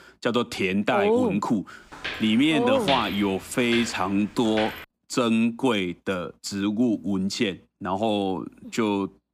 叫做田代文库。Oh. 里面的话有非常多珍贵的植物文献，然后就。